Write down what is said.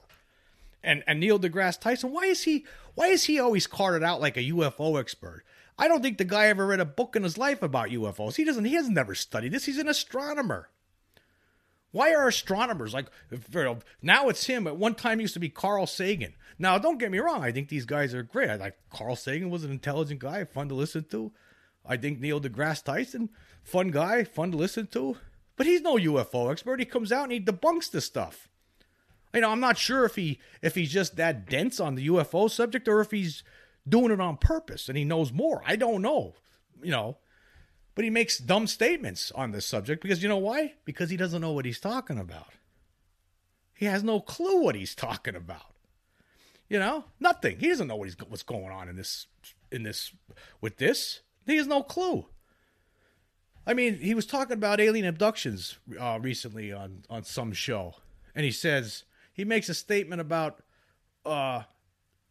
And, and Neil deGrasse Tyson, why is he why is he always carted out like a UFO expert? I don't think the guy ever read a book in his life about UFOs. He doesn't he has never studied this, he's an astronomer. Why are astronomers like if, you know, now? It's him. At one time, it used to be Carl Sagan. Now, don't get me wrong. I think these guys are great. I like Carl Sagan was an intelligent guy, fun to listen to. I think Neil deGrasse Tyson, fun guy, fun to listen to. But he's no UFO expert. He comes out and he debunks the stuff. You know, I'm not sure if he if he's just that dense on the UFO subject or if he's doing it on purpose and he knows more. I don't know. You know. But he makes dumb statements on this subject because you know why? Because he doesn't know what he's talking about. He has no clue what he's talking about. You know nothing. He doesn't know what he's, what's going on in this, in this, with this. He has no clue. I mean, he was talking about alien abductions uh, recently on, on some show, and he says he makes a statement about,